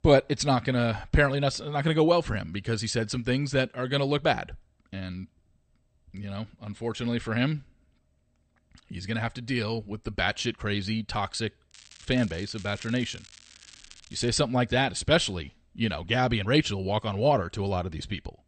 But it's not going to apparently not, not going to go well for him because he said some things that are going to look bad. And you know, unfortunately for him, he's going to have to deal with the batshit crazy, toxic fan base of Bachelor Nation. You say something like that, especially you know, Gabby and Rachel walk on water to a lot of these people